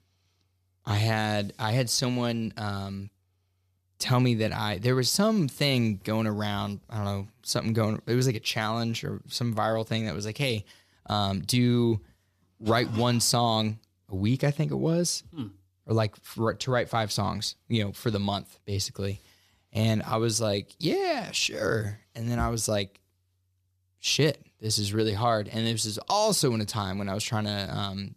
I had I had someone um, tell me that I, there was something going around. I don't know, something going, it was like a challenge or some viral thing that was like, hey, um, do you write one song a week, I think it was. Hmm. Or like for, to write five songs, you know, for the month basically, and I was like, "Yeah, sure," and then I was like, "Shit, this is really hard." And this is also in a time when I was trying to um,